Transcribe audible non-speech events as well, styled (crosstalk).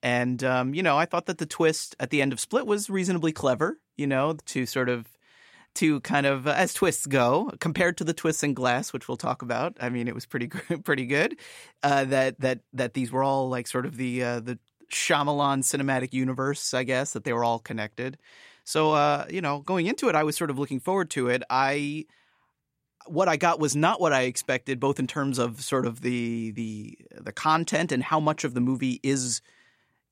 and um, you know, I thought that the twist at the end of Split was reasonably clever. You know, to sort of to kind of uh, as twists go, compared to the twists in Glass, which we'll talk about. I mean, it was pretty (laughs) pretty good. Uh, that that that these were all like sort of the uh, the. Shyamalan cinematic universe, I guess that they were all connected. So, uh, you know, going into it, I was sort of looking forward to it. I what I got was not what I expected, both in terms of sort of the the the content and how much of the movie is,